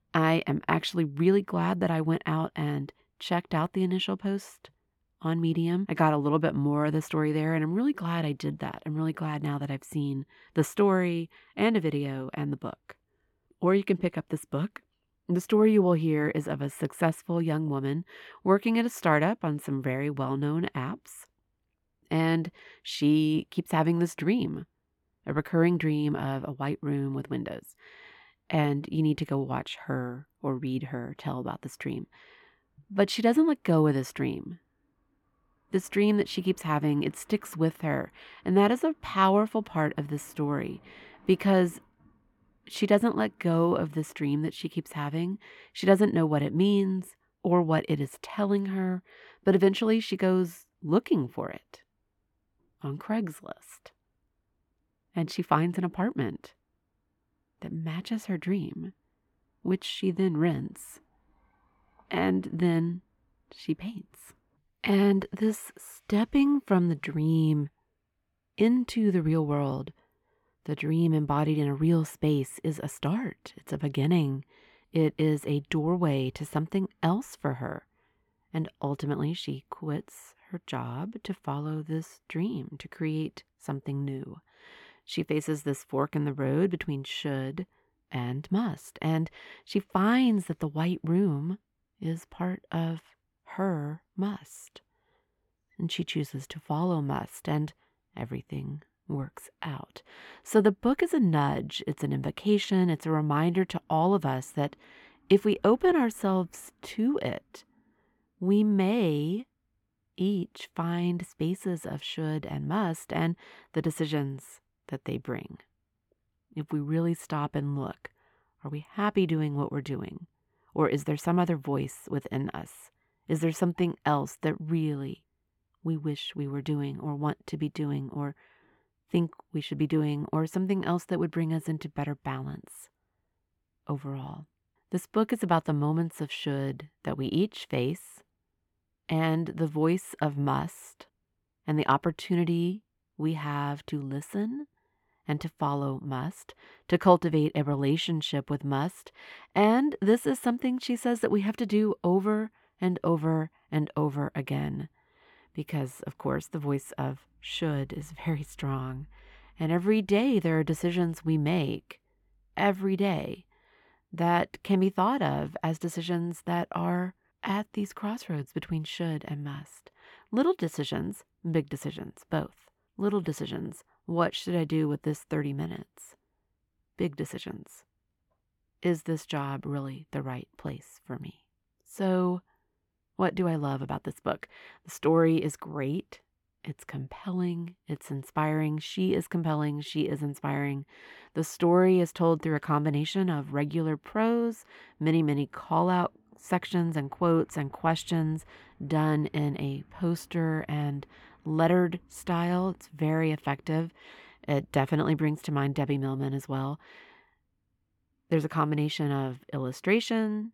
I am actually really glad that I went out and checked out the initial post on Medium. I got a little bit more of the story there and I'm really glad I did that. I'm really glad now that I've seen the story and a video and the book. Or you can pick up this book. The story you will hear is of a successful young woman working at a startup on some very well known apps. And she keeps having this dream, a recurring dream of a white room with windows. And you need to go watch her or read her tell about this dream. But she doesn't let go of this dream. This dream that she keeps having, it sticks with her. And that is a powerful part of this story because. She doesn't let go of this dream that she keeps having. She doesn't know what it means or what it is telling her, but eventually she goes looking for it on Craigslist. And she finds an apartment that matches her dream, which she then rents and then she paints. And this stepping from the dream into the real world. The dream embodied in a real space is a start. It's a beginning. It is a doorway to something else for her. And ultimately, she quits her job to follow this dream, to create something new. She faces this fork in the road between should and must. And she finds that the white room is part of her must. And she chooses to follow must and everything. Works out. So the book is a nudge. It's an invocation. It's a reminder to all of us that if we open ourselves to it, we may each find spaces of should and must and the decisions that they bring. If we really stop and look, are we happy doing what we're doing? Or is there some other voice within us? Is there something else that really we wish we were doing or want to be doing or? Think we should be doing, or something else that would bring us into better balance overall. This book is about the moments of should that we each face, and the voice of must, and the opportunity we have to listen and to follow must, to cultivate a relationship with must. And this is something she says that we have to do over and over and over again. Because, of course, the voice of should is very strong. And every day there are decisions we make every day that can be thought of as decisions that are at these crossroads between should and must. Little decisions, big decisions, both. Little decisions. What should I do with this 30 minutes? Big decisions. Is this job really the right place for me? So, what do I love about this book? The story is great. It's compelling. It's inspiring. She is compelling. She is inspiring. The story is told through a combination of regular prose, many, many call out sections and quotes and questions done in a poster and lettered style. It's very effective. It definitely brings to mind Debbie Millman as well. There's a combination of illustration.